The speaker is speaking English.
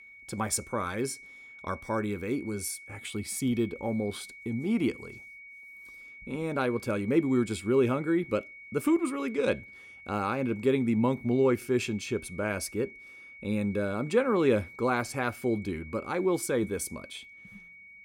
to my surprise, our party of eight was actually seated almost immediately. And I will tell you, maybe we were just really hungry, but the food was really good. Uh, I ended up getting the Monk Molloy fish and chips basket and uh, i'm generally a glass half full dude but i will say this much